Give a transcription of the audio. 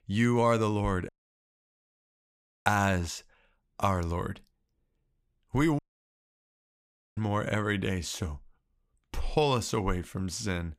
you are the Lord as our Lord. We, and more every day, so pull us away from sin,